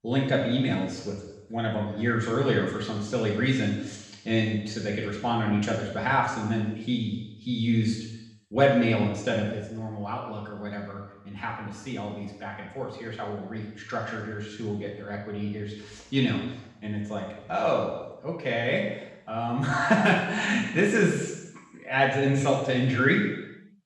linked up emails with one of them years earlier for some silly reason, and so they could respond on each other's behalfs. And then he he used Webmail instead of his normal Outlook or whatever, and happened to see all these back and forth. Here's how we'll restructure. Here's who will get their equity. Here's you know, and it's like, oh, okay, um, this is adds insult to injury.